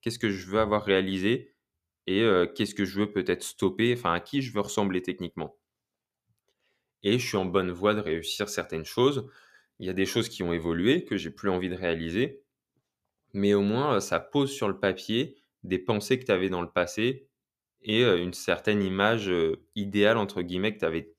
que je veux avoir réalisé Et euh, qu'est-ce que je veux peut-être stopper Enfin à qui je veux ressembler techniquement Et je suis en bonne voie de réussir certaines choses. Il y a des choses qui ont évolué que je n'ai plus envie de réaliser, mais au moins ça pose sur le papier des pensées que tu avais dans le passé et euh, une certaine image euh, idéale entre guillemets que tu avais